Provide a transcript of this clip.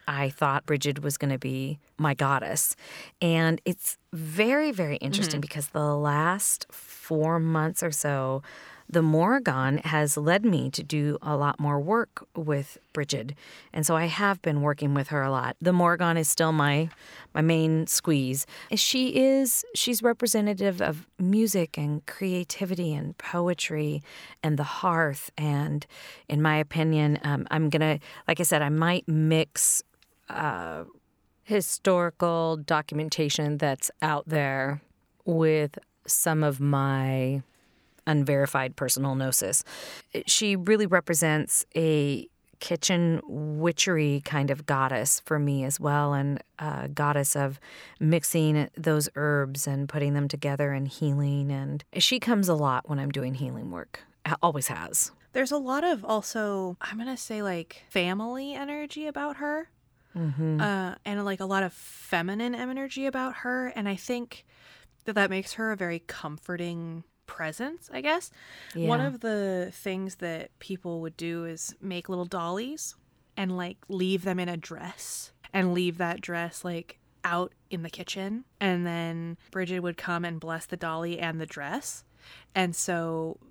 I thought Bridget was going to be my goddess and it's very very interesting mm-hmm. because the last 4 months or so the Morrigan has led me to do a lot more work with Bridget, and so I have been working with her a lot. The Morrigan is still my my main squeeze. She is she's representative of music and creativity and poetry and the hearth. And in my opinion, um, I'm gonna like I said, I might mix uh, historical documentation that's out there with some of my. Unverified personal gnosis. She really represents a kitchen witchery kind of goddess for me as well, and a goddess of mixing those herbs and putting them together and healing. And she comes a lot when I'm doing healing work, always has. There's a lot of also, I'm going to say like family energy about her, mm-hmm. uh, and like a lot of feminine energy about her. And I think that that makes her a very comforting. Presence, I guess. Yeah. One of the things that people would do is make little dollies and like leave them in a dress and leave that dress like out in the kitchen. And then Bridget would come and bless the dolly and the dress. And so